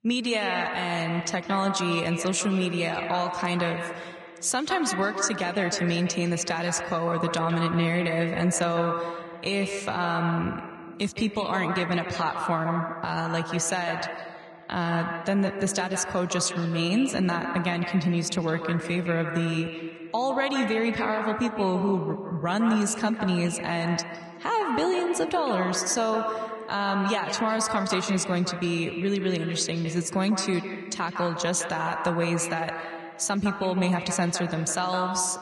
media and technology and social media all kind of sometimes work together to maintain the status quo or the dominant narrative. And so, if um, if people aren't given a platform, uh, like you said, uh, then the, the status quo just remains, and that again continues to work in favor of the already very powerful people who r- run these companies and have billions of dollars. So. Um, yeah, tomorrow's conversation is going to be really, really interesting because it's going to tackle just that the ways that some people may have to censor themselves,